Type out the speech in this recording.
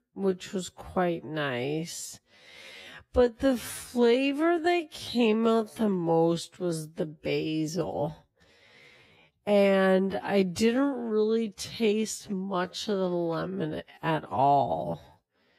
which was quite nice but the flavor that came out the most was the basil and i didn't really taste much of the lemon at all